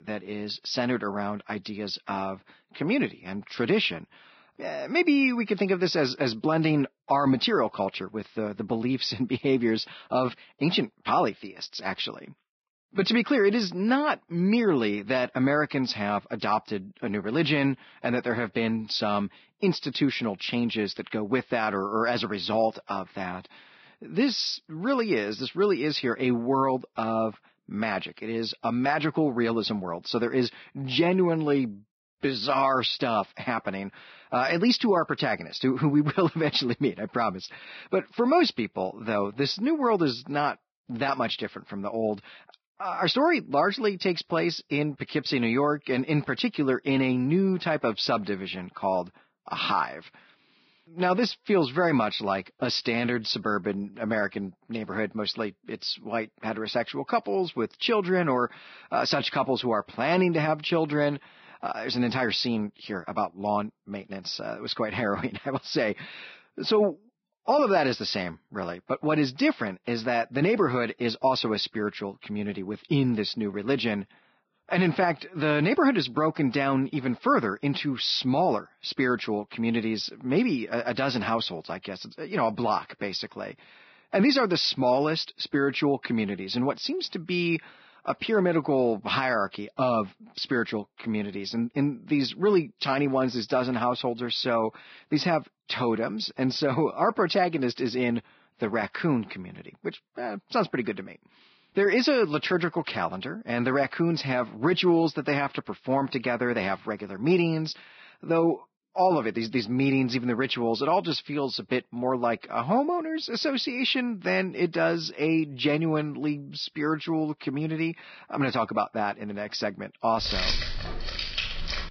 that is centered around ideas of community and tradition. Maybe we could think of this as as blending our material culture with the, the beliefs and behaviors of ancient polytheists, actually. But to be clear, it is not merely that Americans have adopted a new religion and that there have been some institutional changes that go with that or, or as a result of that. This really is, this really is here a world of magic. It is a magical realism world. So there is genuinely bizarre stuff happening, uh, at least to our protagonist, who, who we will eventually meet, I promise. But for most people, though, this new world is not that much different from the old. Our story largely takes place in Poughkeepsie, New York, and in particular in a new type of subdivision called a hive. Now, this feels very much like a standard suburban American neighborhood. Mostly it's white heterosexual couples with children or uh, such couples who are planning to have children. Uh, there's an entire scene here about lawn maintenance. Uh, it was quite harrowing, I will say. So, all of that is the same, really. But what is different is that the neighborhood is also a spiritual community within this new religion. And in fact, the neighborhood is broken down even further into smaller spiritual communities, maybe a dozen households, I guess, it's, you know, a block, basically. And these are the smallest spiritual communities in what seems to be a pyramidical hierarchy of spiritual communities. And in these really tiny ones, these dozen households or so, these have Totems. And so our protagonist is in the raccoon community, which eh, sounds pretty good to me. There is a liturgical calendar, and the raccoons have rituals that they have to perform together. They have regular meetings, though, all of it, these, these meetings, even the rituals, it all just feels a bit more like a homeowners association than it does a genuinely spiritual community. I'm going to talk about that in the next segment, also.